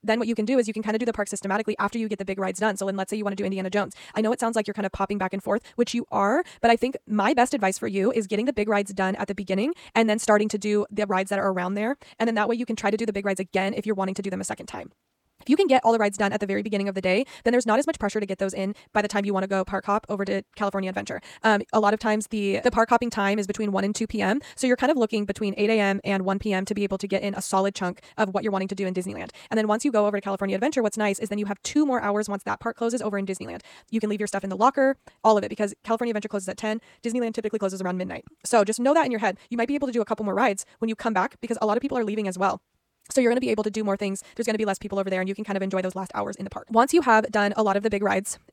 then what you can do is you can kind of do the park systematically after you get the big rides done. So then let's say you want to do Indiana Jones. I know it sounds like you're kind of popping back and forth, which you are, but I think my best advice for you is getting the big rides done at the beginning and then starting to do the rides that are around there. And then that way you can try to do the big rides again if you're wanting to do them a second time. If you can get all the rides done at the very beginning of the day, then there's not as much pressure to get those in by the time you want to go park hop over to. California Adventure. Um, a lot of times the, the park hopping time is between 1 and 2 p.m. So you're kind of looking between 8 a.m. and 1 p.m. to be able to get in a solid chunk of what you're wanting to do in Disneyland. And then once you go over to California Adventure, what's nice is then you have two more hours once that park closes over in Disneyland. You can leave your stuff in the locker, all of it, because California Adventure closes at 10, Disneyland typically closes around midnight. So, just know that in your head. You might be able to do a couple more rides when you come back because a lot of people are leaving as well. So, you're going to be able to do more things. There's going to be less people over there, and you can kind of enjoy those last hours in the park. Once you have done a lot of the big rides,